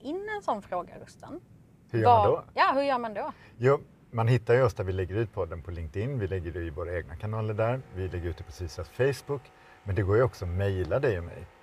in en sån fråga, Rusten? Hur gör var... man då? Ja, hur gör man då? Jo. Man hittar ju oss där vi lägger ut podden på LinkedIn. Vi lägger ut i våra egna kanaler där. Vi lägger ut det på Sysas Facebook, men det går ju också mejla dig och mig.